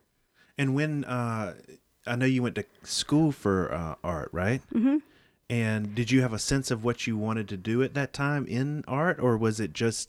And when uh, I know you went to school for uh, art, right? hmm And did you have a sense of what you wanted to do at that time in art, or was it just